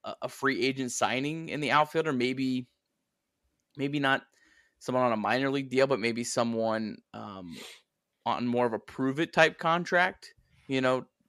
a free agent signing in the outfield, or maybe, maybe not someone on a minor league deal, but maybe someone um, on more of a prove it type contract. You know,